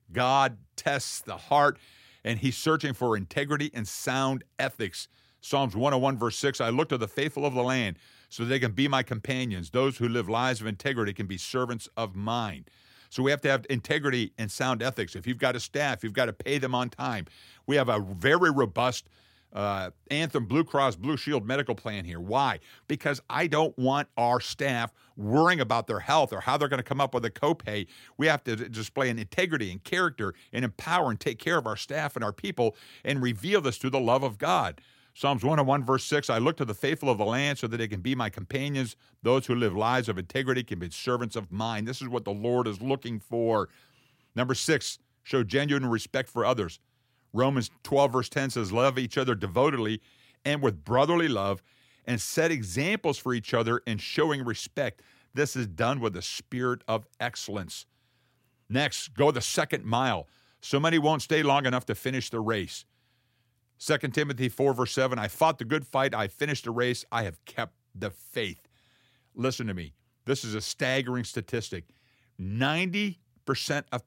God tests the heart, and He's searching for integrity and sound ethics. Psalms 101, verse 6 I look to the faithful of the land so they can be my companions. Those who live lives of integrity can be servants of mine. So, we have to have integrity and sound ethics if you 've got a staff you 've got to pay them on time. We have a very robust uh, anthem Blue Cross Blue Shield medical plan here. Why? because i don 't want our staff worrying about their health or how they're going to come up with a copay. We have to display an integrity and character and empower and take care of our staff and our people and reveal this through the love of God. Psalms 101, verse 6, I look to the faithful of the land so that they can be my companions. Those who live lives of integrity can be servants of mine. This is what the Lord is looking for. Number six, show genuine respect for others. Romans 12, verse 10 says, Love each other devotedly and with brotherly love, and set examples for each other in showing respect. This is done with a spirit of excellence. Next, go the second mile. So many won't stay long enough to finish the race. 2 Timothy 4, verse 7 I fought the good fight. I finished the race. I have kept the faith. Listen to me. This is a staggering statistic. 90% of